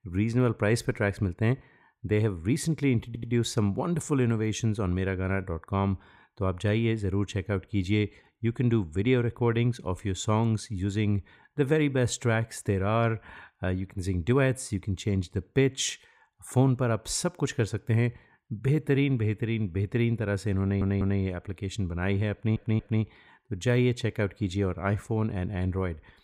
reasonable price पर tracks मिलते हैं they have recently introduce some wonderful innovation on मेरा गाना डॉट कॉम तो आप जाइए ज़रूर चेकआउट कीजिए you can do video recordings of your songs using the very best tracks there are you can sing device you can change the pitch phone पर आप सब कुछ कर सकते हैं बेहतरीन बेहतरीन बेहतरीन तरह से इन्होंने ये एप्लीकेशन बनाई है अपनी तो जाइए चेकआउट कीजिए और आई फोन एंड एंड्रॉयड